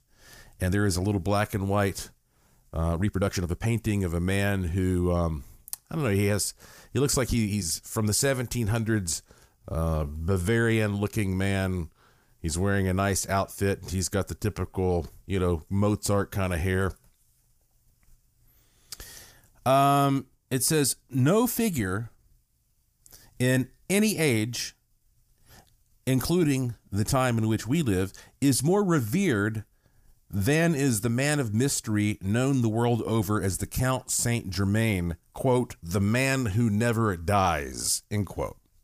And there is a little black and white uh, reproduction of a painting of a man who um, I don't know. He has he looks like he, he's from the seventeen hundreds uh, Bavarian looking man. He's wearing a nice outfit. He's got the typical you know Mozart kind of hair. Um. It says no figure in any age including the time in which we live is more revered than is the man of mystery known the world over as the Count Saint Germain, quote the man who never dies end quote.